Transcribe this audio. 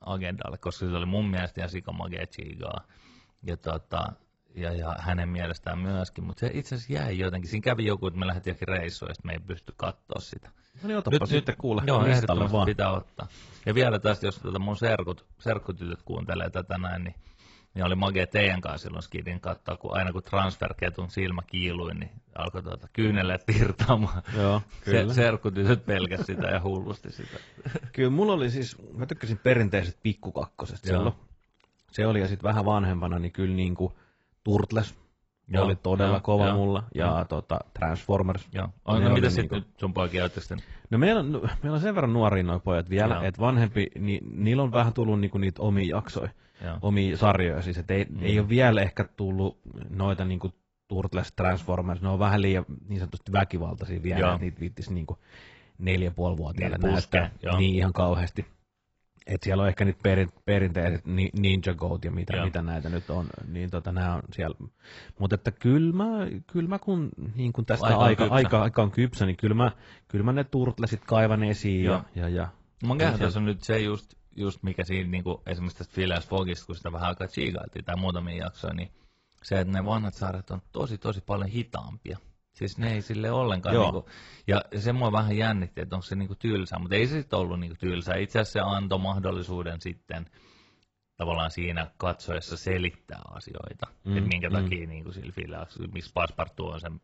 agendalle, koska se oli mun mielestä ihan sikamagee chigaa. Ja, ja, hänen mielestään myöskin, mutta se itse asiassa jäi jotenkin. Siinä kävi joku, että me lähdettiin jokin reissuun ja me ei pysty katsoa sitä. No niin, otapa nyt, sitten n... kuule. Joo, pitää ottaa. Ja vielä tästä, jos tuota mun serkut, serkkutytöt kuuntelee tätä näin, niin, niin, oli magia teidän kanssa silloin skidin kattoa, kun aina kun transferkeetun silmä kiilui, niin alkoi tuota kyynelleet virtaamaan. Joo, kyllä. serkkutytöt sitä ja hullusti sitä. kyllä, mulla oli siis, mä tykkäsin perinteiset pikkukakkosesta silloin. Joo. Se oli ja sitten vähän vanhempana, niin kyllä niin kuin, Turtles ja, oli todella joo, kova joo, mulla, ja, tota Transformers. Ja. Aina. mitä niin sitten kuin... sun no meillä, on, no, meillä, on sen verran nuoria pojat vielä, että vanhempi, ni, niillä on vähän tullut niinku niitä omia jaksoja, ja. omia sarjoja. Siis ei, mm-hmm. ei, ole vielä ehkä tullut noita niinku Turtles, Transformers, ne on vähän liian niin sanotusti väkivaltaisia vielä, että niitä viittisi neljä ja puoli ni niin ihan kauheasti. Et siellä on ehkä niitä perinteiset Ninja Goat ja mitä, Joo. mitä näitä nyt on, niin tota, nämä on siellä. Mutta että kylmä, kun, niin kun tästä aika, on aika, on aika, aika, on kypsä, niin kylmä, kylmä ne turtlesit kaivan esiin. Ja, ja, ja, Mä käsin, ja tässä on nyt se just, just mikä siinä niin esimerkiksi tästä Filias Fogista, kun sitä vähän aikaa tai muutamia jaksoja, niin se, että ne vanhat saaret on tosi, tosi paljon hitaampia. Siis ne ei sille ollenkaan. Joo. Niin kuin, ja se mua vähän jännitti, että onko se niin kuin tylsää, mutta ei se sitten ollut niin kuin tylsää. Itse asiassa se antoi mahdollisuuden sitten tavallaan siinä katsoessa selittää asioita, mm, että minkä mm. takia niin kuin Silfille, miksi Passpartu on sen